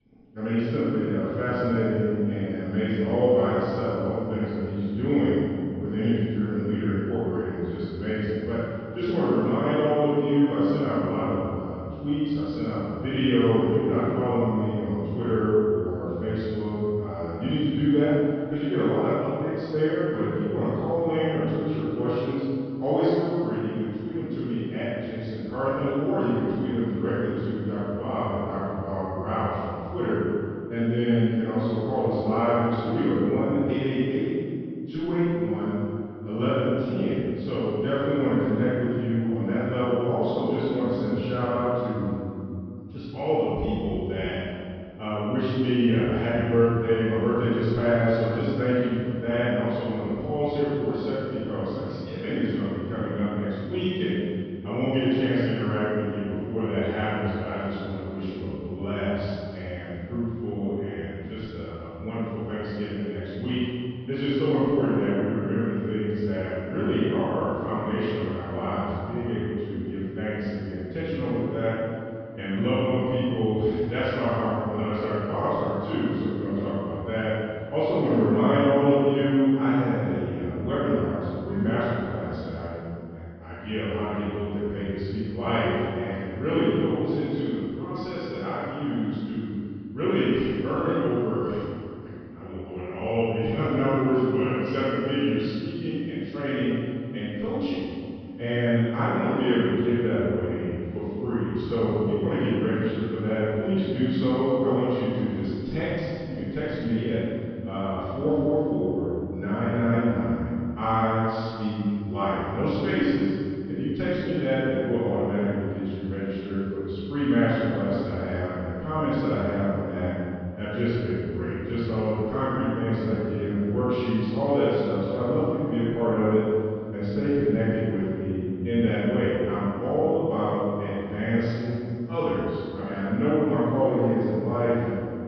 I mean, he's simply uh, fascinating and amazing all by himself, all the things that he's doing. With Energy Driven Leader Incorporated is just amazing, but just want to remind all of you. I sent out a lot of uh, tweets. I sent out a video. If you're not following me on Twitter or Facebook, uh, you need to do that because you get a lot of updates there. But if you want to call in or tweet your questions, always feel free. You can tweet them to me at Jason Carthen, or you can tweet them directly to Dr. Bob at Dr. Bob Rausch on Twitter, and then you can also call us live in the studio at one eight eight eight. 281 1110. So, definitely want to connect with you on that level. Also, just want to send a shout out to just all the people that uh, wished me a happy birthday. My birthday just passed. So, I just thank you for that. And also want to pause here for a second because Thanksgiving is going to be coming up next week. And I won't get a chance to interact with you before that happens. But I just want to wish you a blessed and fruitful and just a, a wonderful Thanksgiving next week. It's just so important that we remember the things that really are foundational in our lives and being able to give thanks and be intentional with that and love on people. That's my heart. I know that's Dr. Bob's heart too. So we're going to talk about that. Also, I want to remind all of you I had a uh, webinar, it's a free masterclass that I, I give how to get booked and paid to speak life. And it really goes into the process that I've used to really earn over. I, I won't go into all the numbers, but seven figures speaking and training and coaching, and I want to be able to give that away for free. So, if you want to get registered for that, please do so. I want you to just text. You can text me at four four four nine nine nine. I speak life, no spaces. If you text me that, then we'll automatically get you registered for this free masterclass that I have and the comments that I have on that. Have just been great. Just all the concrete things that I give, the worksheets, all that stuff. So I'd love for you to be a part of it and stay connected with me in that way. I'm all about advancing others. I mean, I know what my calling is in life and